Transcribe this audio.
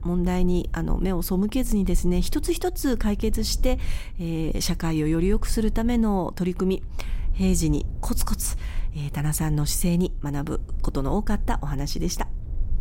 問題にあの目を背けずにですね一つ一つ解決してえ社会をより良くするための取り組み平時にコツコツ棚さんの姿勢に学ぶことの多かったお話でした